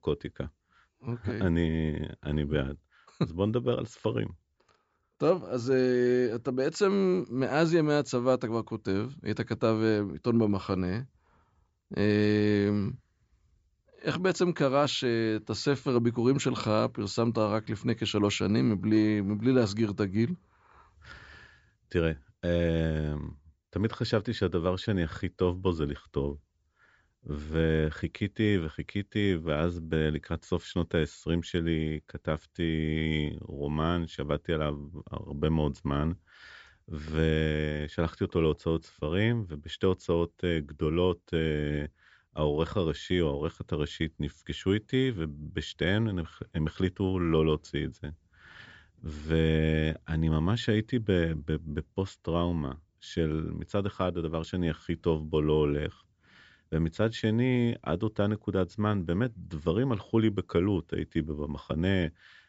Okay. אני אני בעד אז בוא נדבר על ספרים. טוב אז uh, אתה בעצם מאז ימי הצבא אתה כבר כותב היית כתב עיתון במחנה. Uh, איך בעצם קרה שאת הספר הביקורים שלך פרסמת רק לפני כשלוש שנים מבלי מבלי להסגיר את הגיל? תראה, אה, תמיד חשבתי שהדבר שאני הכי טוב בו זה לכתוב. וחיכיתי וחיכיתי ואז בלקראת סוף שנות ה-20 שלי כתבתי רומן שעבדתי עליו הרבה מאוד זמן ושלחתי אותו להוצאות ספרים ובשתי הוצאות אה, גדולות. אה, העורך הראשי או העורכת הראשית נפגשו איתי ובשתיהם הם החליטו לא להוציא את זה. Mm-hmm. ואני ממש הייתי בפוסט טראומה של מצד אחד הדבר שאני הכי טוב בו לא הולך. ומצד שני עד אותה נקודת זמן באמת דברים הלכו לי בקלות הייתי